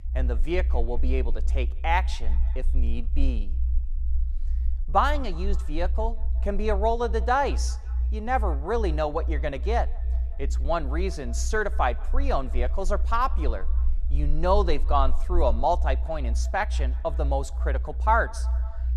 and the vehicle will be able to take action if need be. Buying a used vehicle can be a roll of the dice. You never really know what you're going to get. It's one reason certified pre-owned vehicles are popular. You know they've gone through a multi-point inspection of the most critical parts.